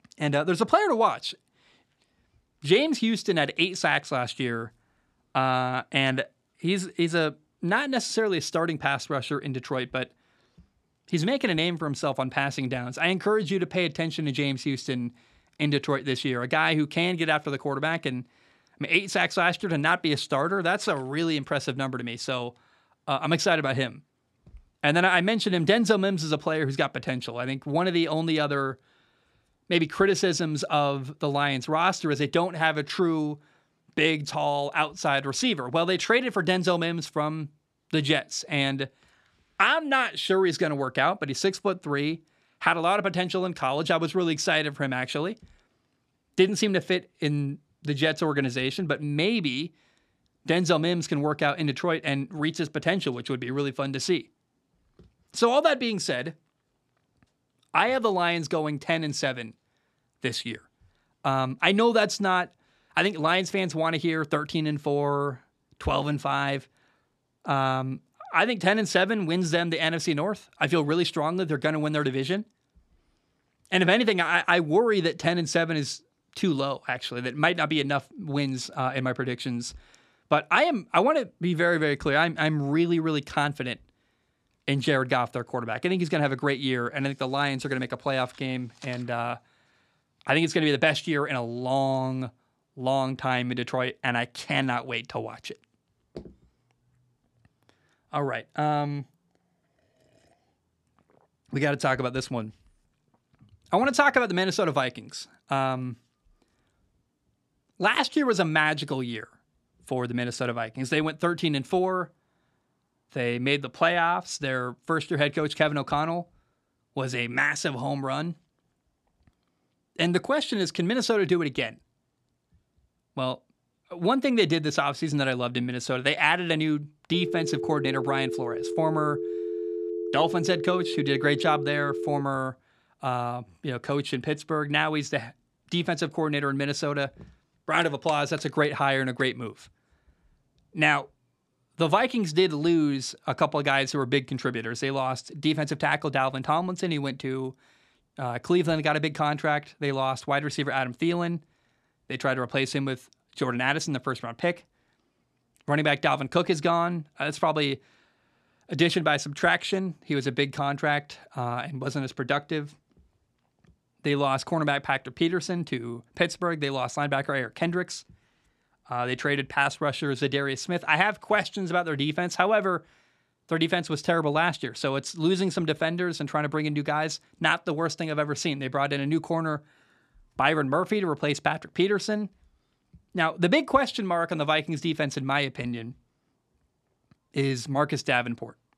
And uh, there's a player to watch. James Houston had eight sacks last year, uh, and he's he's a not necessarily a starting pass rusher in Detroit, but he's making a name for himself on passing downs. I encourage you to pay attention to James Houston in Detroit this year, a guy who can get after the quarterback and I mean, eight sacks last year to not be a starter. That's a really impressive number to me. So uh, I'm excited about him. And then I mentioned him, Denzel Mims is a player who's got potential. I think one of the only other maybe criticisms of the Lions roster is they don't have a true. Big, tall outside receiver. Well, they traded for Denzel Mims from the Jets, and I'm not sure he's going to work out, but he's six foot three, had a lot of potential in college. I was really excited for him, actually. Didn't seem to fit in the Jets organization, but maybe Denzel Mims can work out in Detroit and reach his potential, which would be really fun to see. So, all that being said, I have the Lions going 10 and 7 this year. Um, I know that's not. I think Lions fans want to hear 13 and four, 12 and five. Um, I think 10 and seven wins them the NFC North. I feel really strongly they're going to win their division. And if anything, I I worry that 10 and seven is too low. Actually, that might not be enough wins uh, in my predictions. But I am. I want to be very, very clear. I'm. I'm really, really confident in Jared Goff, their quarterback. I think he's going to have a great year, and I think the Lions are going to make a playoff game. And uh, I think it's going to be the best year in a long. Long time in Detroit, and I cannot wait to watch it. All right. Um, we got to talk about this one. I want to talk about the Minnesota Vikings. Um, last year was a magical year for the Minnesota Vikings. They went 13 and four, they made the playoffs. Their first year head coach, Kevin O'Connell, was a massive home run. And the question is can Minnesota do it again? Well, one thing they did this offseason that I loved in Minnesota, they added a new defensive coordinator, Brian Flores, former Dolphins head coach, who did a great job there. Former, uh, you know, coach in Pittsburgh. Now he's the defensive coordinator in Minnesota. Round of applause. That's a great hire and a great move. Now, the Vikings did lose a couple of guys who were big contributors. They lost defensive tackle Dalvin Tomlinson. He went to uh, Cleveland, got a big contract. They lost wide receiver Adam Thielen. They tried to replace him with Jordan Addison, the first round pick. Running back Dalvin Cook is gone. Uh, that's probably addition by subtraction. He was a big contract uh, and wasn't as productive. They lost cornerback Pactor Peterson to Pittsburgh. They lost linebacker Eric Kendricks. Uh, they traded pass rusher Zadarius Smith. I have questions about their defense. However, their defense was terrible last year. So it's losing some defenders and trying to bring in new guys. Not the worst thing I've ever seen. They brought in a new corner. Byron Murphy to replace Patrick Peterson. Now, the big question mark on the Vikings defense, in my opinion, is Marcus Davenport.